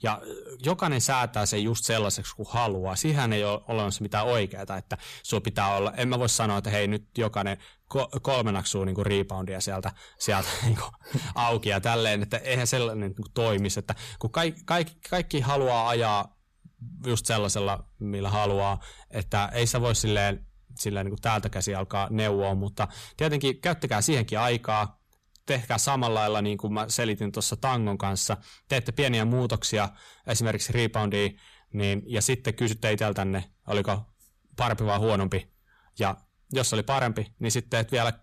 ja jokainen säätää sen just sellaiseksi kuin haluaa. Siihen ei ole olemassa mitään oikeaa, että pitää olla, en mä voi sanoa, että hei nyt jokainen kolmenaksuu niin kuin reboundia sieltä, sieltä niin kuin auki ja tälleen, että eihän sellainen niin kuin toimisi, että kun kaikki, kaikki, kaikki haluaa ajaa just sellaisella, millä haluaa, että ei sä voi silleen, silleen niin kuin täältä käsi alkaa neuvoa, mutta tietenkin käyttäkää siihenkin aikaa, tehkää samalla lailla, niin kuin mä selitin tuossa tangon kanssa. Teette pieniä muutoksia, esimerkiksi reboundia, niin, ja sitten kysytte itseltänne, oliko parempi vai huonompi. Ja jos oli parempi, niin sitten et vielä